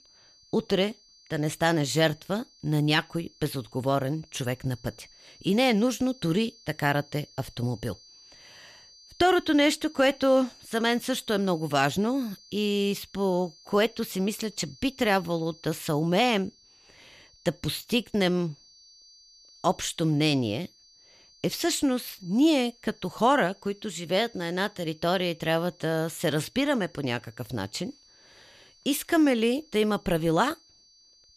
утре да не стане жертва на някой безотговорен човек на пътя. И не е нужно дори да карате автомобил. Второто нещо, което за мен също е много важно и по което си мисля, че би трябвало да се умеем да постигнем общо мнение, е всъщност ние като хора, които живеят на една територия и трябва да се разбираме по някакъв начин, искаме ли да има правила